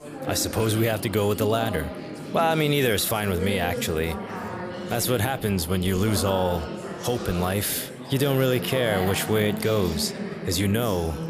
I suppose we have to go with the latter. Well, I mean either is fine with me, actually. That's what happens when you lose all hope in life. You don't really care which way it goes, because you know